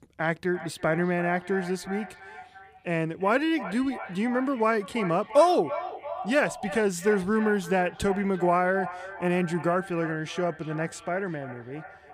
actor the spider-man actors this week and why did it do, we, do you remember why it came up oh yes because there's rumors that toby maguire and andrew garfield are going to show up in the next spider-man movie